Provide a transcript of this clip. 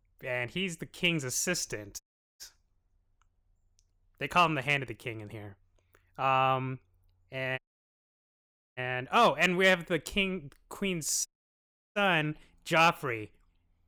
And he's the king's assistant. They call him the hand of the king in here. um And oh, and we have the king queen's son, Joffrey.